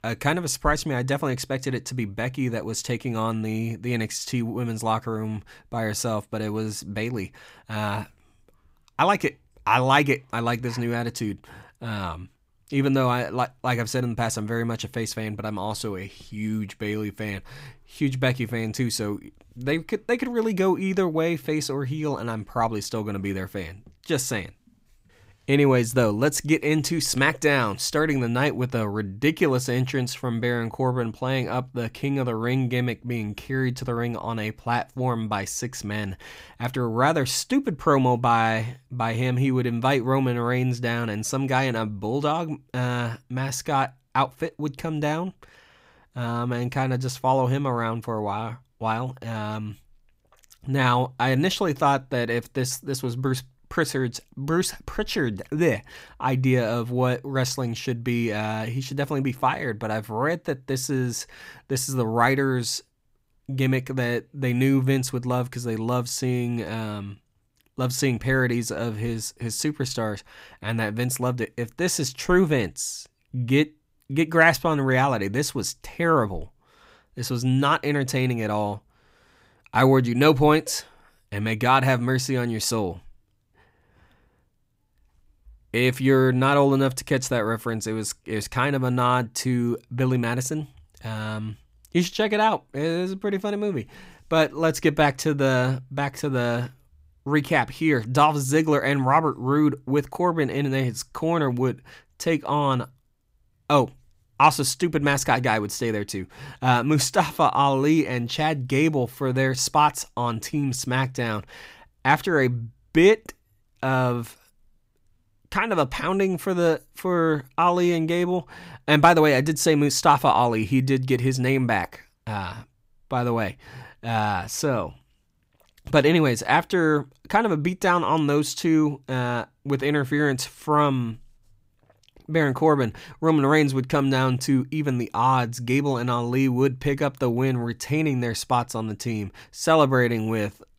a kind of a surprise to me. I definitely expected it to be Becky that was taking on the the NXT Women's locker room by herself, but it was Bailey. Uh, I like it. I like it. I like this new attitude. Um, even though i like i've said in the past i'm very much a face fan but i'm also a huge bailey fan huge becky fan too so they could they could really go either way face or heel and i'm probably still going to be their fan just saying anyways though let's get into smackdown starting the night with a ridiculous entrance from Baron Corbin playing up the king of the Ring gimmick being carried to the ring on a platform by six men after a rather stupid promo by by him he would invite Roman reigns down and some guy in a bulldog uh, mascot outfit would come down um, and kind of just follow him around for a while while um, now I initially thought that if this this was Bruce prichard's Bruce Pritchard, the idea of what wrestling should be—he uh, should definitely be fired. But I've read that this is this is the writers' gimmick that they knew Vince would love because they love seeing um, love seeing parodies of his his superstars, and that Vince loved it. If this is true, Vince get get grasp on the reality. This was terrible. This was not entertaining at all. I award you no points, and may God have mercy on your soul. If you're not old enough to catch that reference, it was it was kind of a nod to Billy Madison. Um, you should check it out. It's a pretty funny movie. But let's get back to the back to the recap here. Dolph Ziggler and Robert Roode with Corbin in his corner would take on. Oh, also, stupid mascot guy would stay there too. Uh, Mustafa Ali and Chad Gable for their spots on Team SmackDown. After a bit of. Kind of a pounding for the for Ali and Gable, and by the way, I did say Mustafa Ali. He did get his name back, uh, by the way. Uh, so, but anyways, after kind of a beatdown on those two uh, with interference from Baron Corbin, Roman Reigns would come down to even the odds. Gable and Ali would pick up the win, retaining their spots on the team, celebrating with